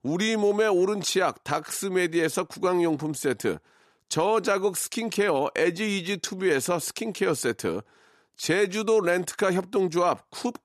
우리 몸의 오른 치약 닥스메디에서 국왕용품 세트, 저자극 스킨케어 에지 이지 투비에서 스킨케어 세트, 제주도 렌트카 협동조합